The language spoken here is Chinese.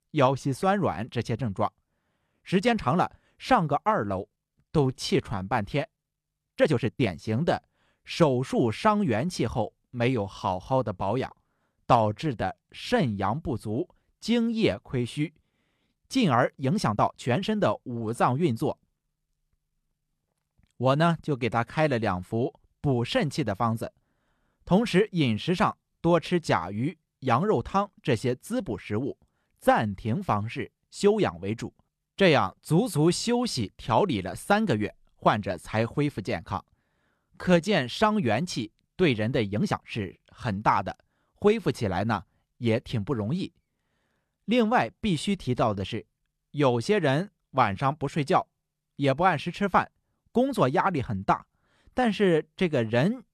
腰膝酸软这些症状。时间长了，上个二楼都气喘半天，这就是典型的手术伤元气后没有好好的保养，导致的肾阳不足、精液亏虚，进而影响到全身的五脏运作。我呢就给他开了两服补肾气的方子，同时饮食上多吃甲鱼、羊肉汤这些滋补食物，暂停房事，休养为主。这样足足休息调理了三个月，患者才恢复健康。可见伤元气对人的影响是很大的，恢复起来呢也挺不容易。另外必须提到的是，有些人晚上不睡觉，也不按时吃饭。工作压力很大，但是这个人